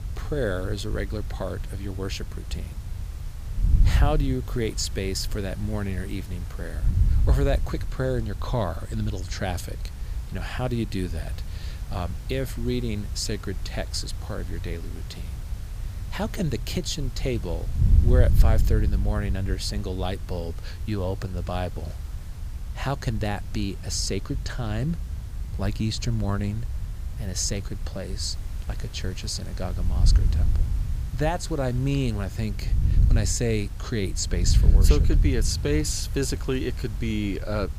prayer is a regular part of your worship routine, how do you create space for that morning or evening prayer, or for that quick prayer in your car in the middle of traffic? You know How do you do that? Um, if reading sacred texts is part of your daily routine? How can the kitchen table where at 5:30 in the morning under a single light bulb, you open the Bible, how can that be a sacred time like Easter morning? And a sacred place like a church, a synagogue, a mosque, or a temple. That's what I mean when I think when I say create space for worship. So it could be a space physically. It could be a,